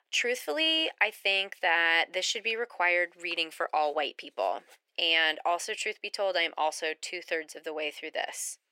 Truthfully, I think that this should be required reading for all white people. And also, truth be told, I'm also two thirds of the way through this